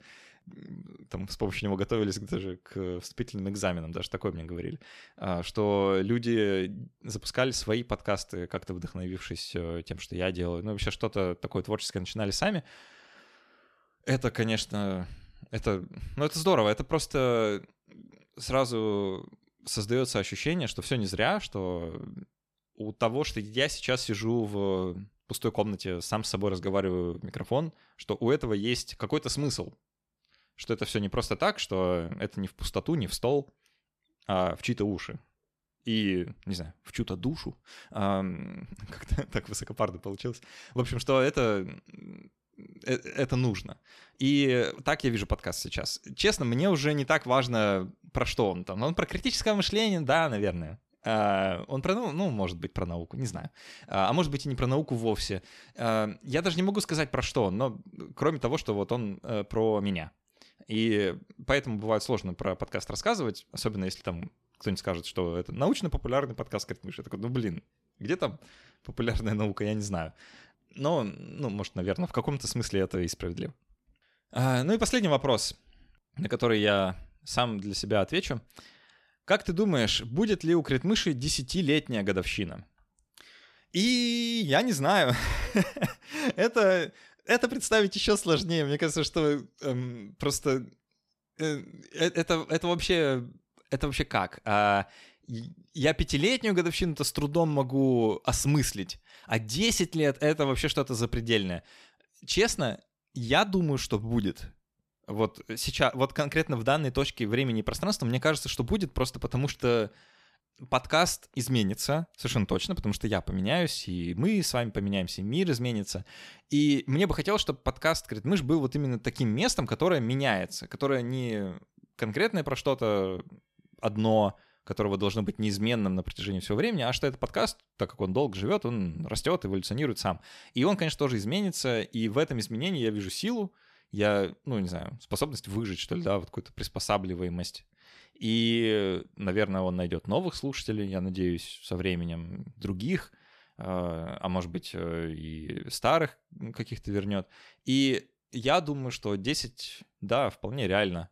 Там, с помощью него готовились даже к вступительным экзаменам, даже такое мне говорили. Что люди запускали свои подкасты, как-то вдохновившись тем, что я делаю. Ну вообще что-то такое творческое начинали сами. Это, конечно, это. Ну, это здорово. Это просто сразу создается ощущение, что все не зря, что у того, что я сейчас сижу в в пустой комнате, сам с собой разговариваю в микрофон, что у этого есть какой-то смысл, что это все не просто так, что это не в пустоту, не в стол, а в чьи-то уши и, не знаю, в чью-то душу. Как-то так высокопарно получилось. В общем, что это, это нужно. И так я вижу подкаст сейчас. Честно, мне уже не так важно, про что он там. Он про критическое мышление, да, наверное. Uh, он про... Ну, ну, может быть, про науку, не знаю. Uh, а может быть, и не про науку вовсе. Uh, я даже не могу сказать про что, но кроме того, что вот он uh, про меня. И поэтому бывает сложно про подкаст рассказывать, особенно если там кто-нибудь скажет, что это научно-популярный подкаст, скажешь. я такой, ну, блин, где там популярная наука, я не знаю. Но, ну, может, наверное, в каком-то смысле это и справедливо. Uh, ну и последний вопрос, на который я сам для себя отвечу. Как ты думаешь, будет ли у Критмыши 10-летняя годовщина? И я не знаю. Это представить еще сложнее. Мне кажется, что просто... Это вообще как? Я 5-летнюю годовщину-то с трудом могу осмыслить. А 10 лет это вообще что-то запредельное. Честно, я думаю, что будет. Вот сейчас, вот конкретно в данной точке времени и пространства, мне кажется, что будет просто потому, что подкаст изменится, совершенно точно, потому что я поменяюсь, и мы с вами поменяемся, и мир изменится. И мне бы хотелось, чтобы подкаст, говорит мы же был вот именно таким местом, которое меняется, которое не конкретное про что-то одно, которого должно быть неизменным на протяжении всего времени, а что этот подкаст, так как он долго живет, он растет, эволюционирует сам. И он, конечно, тоже изменится, и в этом изменении я вижу силу я, ну, не знаю, способность выжить, что ли, да, вот какую-то приспосабливаемость. И, наверное, он найдет новых слушателей, я надеюсь, со временем других, э, а может быть э, и старых каких-то вернет. И я думаю, что 10, да, вполне реально.